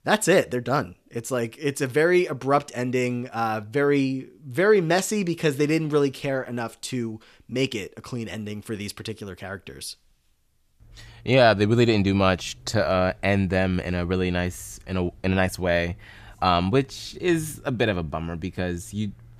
that's it they're done it's like it's a very abrupt ending uh, very very messy because they didn't really care enough to make it a clean ending for these particular characters yeah they really didn't do much to uh, end them in a really nice in a in a nice way um which is a bit of a bummer because you